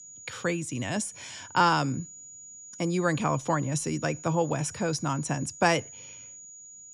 craziness. Um, and you were in California. So you like the whole West Coast nonsense. But